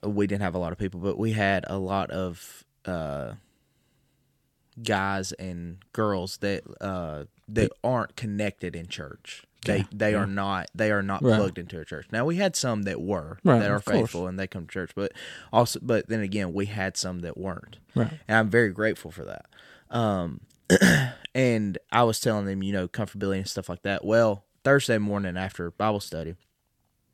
we didn't have a lot of people, but we had a lot of, uh, guys and girls that uh that aren't connected in church. Yeah, they they yeah. are not they are not right. plugged into a church. Now we had some that were right, that are faithful course. and they come to church. But also but then again we had some that weren't. Right. And I'm very grateful for that. Um and I was telling them, you know, comfortability and stuff like that. Well, Thursday morning after Bible study,